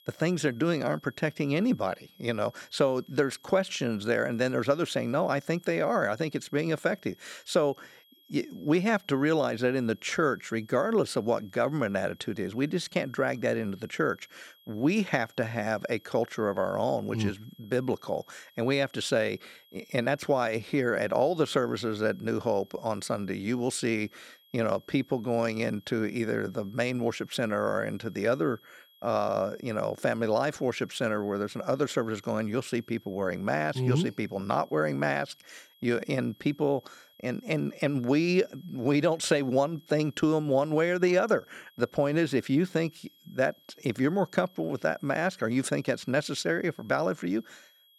the things they're doing aren't protecting anybody, you know. So there's questions there and then there's others saying, No, I think they are. I think it's being effective. So we have to realize that in the church regardless of what government attitude is we just can't drag that into the church we have to have a culture of our own which mm. is biblical and we have to say and that's why here at all the services at new hope on sunday you will see you know people going into either the main worship center or into the other uh, you know, family life worship center where there's other services going. You'll see people wearing masks. Mm-hmm. You'll see people not wearing masks. You and people and and and we we don't say one thing to them one way or the other. The point is, if you think that if you're more comfortable with that mask or you think that's necessary or valid for you,